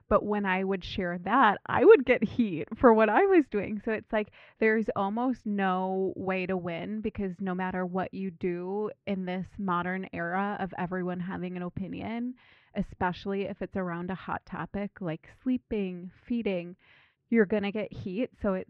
But when I would share that, I would get heat for what I was doing. So it's like there's almost no way to win because no matter what you do in this modern era of everyone having an opinion, especially if it's around, a hot topic like sleeping feeding you're going to get heat so